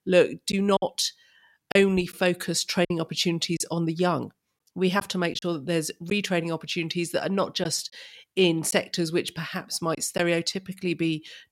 look, do not only focus training opportunities on the young. We have to make sure that there's retraining opportunities that are not just in sectors which perhaps might stereotypically be